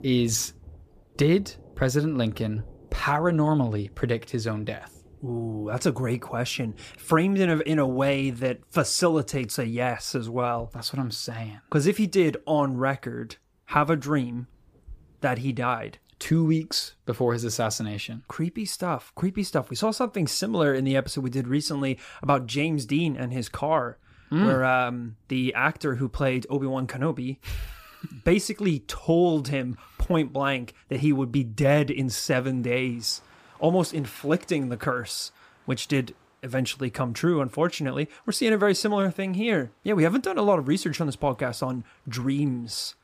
is did President Lincoln paranormally predict his own death? Ooh, that's a great question. Framed in a, in a way that facilitates a yes as well. That's what I'm saying. Because if he did on record have a dream that he died two weeks before his assassination. Creepy stuff. Creepy stuff. We saw something similar in the episode we did recently about James Dean and his car, mm. where um, the actor who played Obi Wan Kenobi basically told him point blank that he would be dead in seven days. Almost inflicting the curse, which did eventually come true. Unfortunately, we're seeing a very similar thing here. Yeah, we haven't done a lot of research on this podcast on dreams.